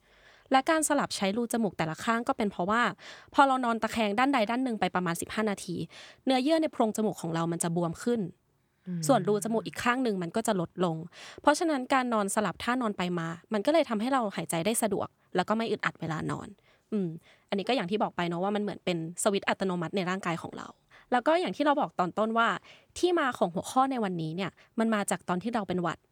และการสลับใช้รูจมูกแต่ละข้างก็เป็นเพราะว่าพอเรานอนตะแคงด้านใดด้านหนึ่งไปประมาณ15นาทีเนื้อเยื่อในโพรงจมูกของเรามันจะบวมขึ้นส่วนรูจมูกอีกข้างหนึ่งมันก็จะลดลงเพราะฉะนั้นการนอนสลับท่านอนไปมามันก็เลยทําให้เราหายใจได้สะดวกแล้วก็ไม่อึดอัดเวลานอนอันนี้ก็อย่างที่บอกไปเนาะว่ามันเหมือนเป็นสวิตอัตโนมัติในร่างกายของเราแล้วก็อย่างที่เราบอกตอนต้นว่าที่มาของหัวข้อในวันนี้เนี่ยมันมาจากตอนที่เราเป็นหวัด